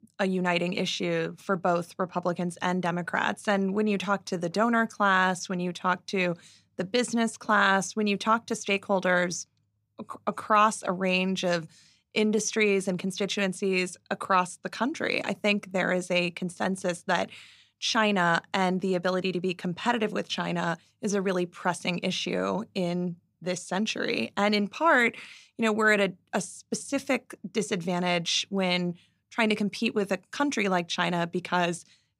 a uniting issue for both Republicans and Democrats. And when you talk to the donor class, when you talk to the business class, when you talk to stakeholders, across a range of industries and constituencies across the country. i think there is a consensus that china and the ability to be competitive with china is a really pressing issue in this century. and in part, you know, we're at a, a specific disadvantage when trying to compete with a country like china because